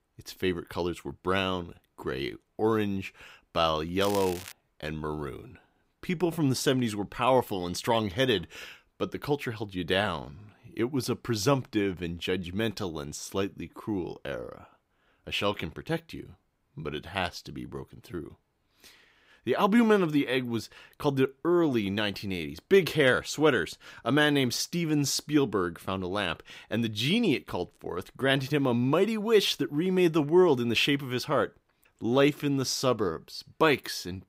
Its favorite colors were brown, gray, orange, bile yellow, and maroon. People from the 70s were powerful and strong headed, but the culture held you down. It was a presumptive and judgmental and slightly cruel era. A shell can protect you, but it has to be broken through. The albumen of the egg was called the early 1980s. Big hair, sweaters. A man named Steven Spielberg found a lamp, and the genie it called forth granted him a mighty wish that remade the world in the shape of his heart. Life in the suburbs, bikes, and